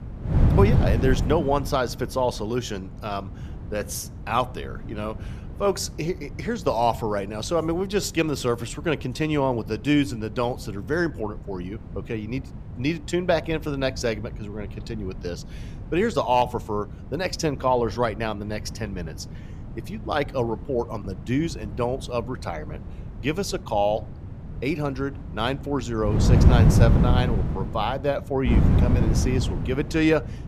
Well, yeah, and there's no one size fits all solution um, that's out there. You know, folks. H- here's the offer right now. So, I mean, we've just skimmed the surface. We're going to continue on with the do's and the don'ts that are very important for you. Okay, you need. to. Need to tune back in for the next segment because we're going to continue with this. But here's the offer for the next 10 callers right now in the next 10 minutes. If you'd like a report on the do's and don'ts of retirement, give us a call, 800 940 6979. We'll provide that for you. You can come in and see us. We'll give it to you.